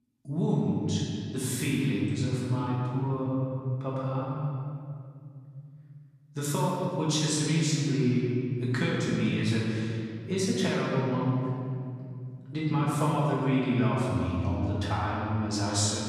wound the feelings of my poor papa? The thought which has recently occurred to me is a, is a terrible one. Did my father really love me all the time as I